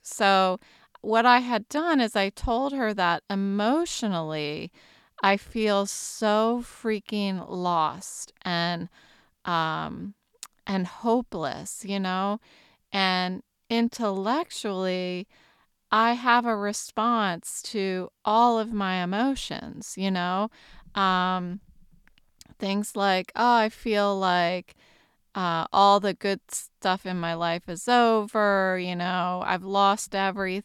So, what I had done is I told her that emotionally, I feel so freaking lost and um and hopeless, you know. And intellectually, I have a response to all of my emotions, you know, um, things like, oh, I feel like uh, all the good stuff in my life is over, you know, I've lost